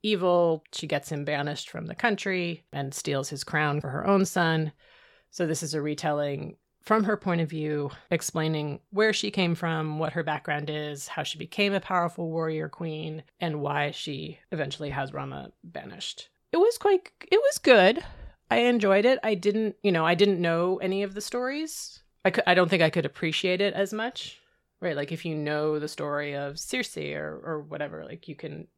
evil she gets him banished from the country and steals his crown for her own son so this is a retelling from her point of view explaining where she came from what her background is how she became a powerful warrior queen and why she eventually has rama banished it was quite it was good i enjoyed it i didn't you know i didn't know any of the stories i, cu- I don't think i could appreciate it as much Right. Like if you know the story of Circe or or whatever, like you can